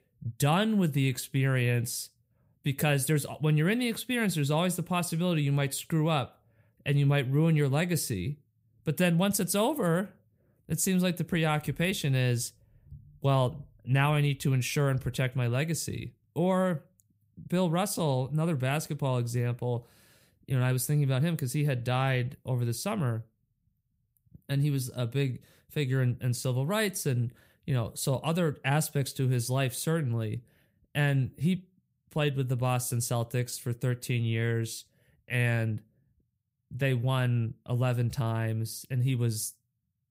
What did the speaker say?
done with the experience because there's when you're in the experience there's always the possibility you might screw up and you might ruin your legacy but then once it's over it seems like the preoccupation is well now i need to ensure and protect my legacy or bill russell another basketball example you know i was thinking about him cuz he had died over the summer and he was a big figure in, in civil rights and, you know, so other aspects to his life, certainly. And he played with the Boston Celtics for 13 years and they won 11 times. And he was